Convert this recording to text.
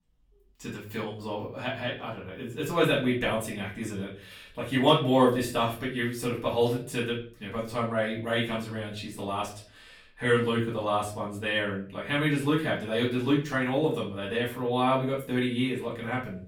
to the films, or I don't know. It's always that weird bouncing act, isn't it? Like you want more of this stuff, but you're sort of beholden to the, you know, by the time Ray, Ray comes around, she's the last. Her and Luke are the last ones there. And like, how many does Luke have? Did, they, did Luke train all of them? Were they there for a while? We've got 30 years. What can happen?